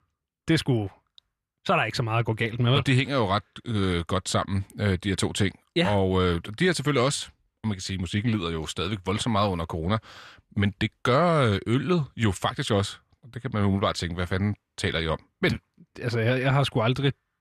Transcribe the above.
Det skulle Så er der ikke så meget at gå galt med. Vel? Og de hænger jo ret øh, godt sammen, øh, de her to ting. Ja. Og øh, de er selvfølgelig også... man kan sige, at musikken lyder jo stadigvæk voldsomt meget under corona. Men det gør øllet jo faktisk også. Og det kan man jo umiddelbart tænke, hvad fanden taler I om. Men altså, jeg, jeg har sgu aldrig